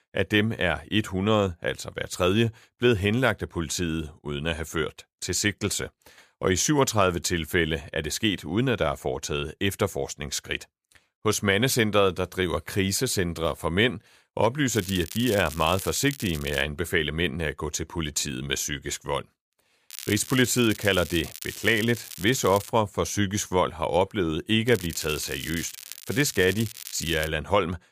af dem er 100, altså hver tredje, blevet henlagt af politiet uden at have ført til sigtelse og i 37 tilfælde er det sket uden at der er foretaget efterforskningsskridt. Hos mandecentret, der driver krisecentre for mænd, oplyser de, at de er meget forsigtige med at anbefale mændene at gå til politiet med psykisk vold. Rigspolitiet kalder det beklageligt, hvis ofre for psykisk vold har oplevet ikke at blive taget seriøst, for det skal de, siger Allan Holm,